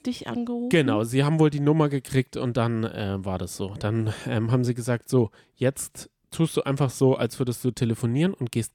dich angerufen? Genau, sie haben wohl die Nummer gekriegt und dann äh, war das so. Dann ähm, haben sie gesagt: So, jetzt tust du einfach so, als würdest du telefonieren und gehst